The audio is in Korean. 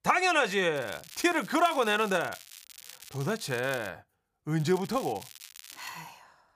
당연하지 티를 그라고 내는데 도대체 언제부터고?